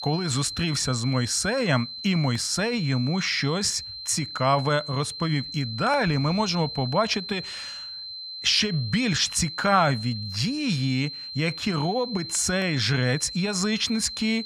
коли зустрівся з Мойсеєм, і Мойсей йому щось цікаве розповів. І далі ми можемо побачити ще більш цікаві дії, які робить цей жрець язичницький,